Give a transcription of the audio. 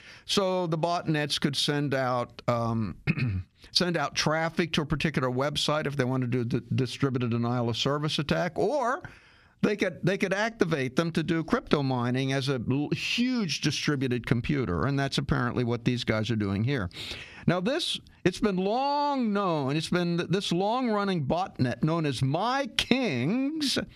so the botnets could send out um, send out traffic to a particular website if they want to do the distributed denial of service attack or they could they could activate them to do crypto mining as a l- huge distributed computer and that's apparently what these guys are doing here. Now this—it's been long known. It's been this long-running botnet known as My Kings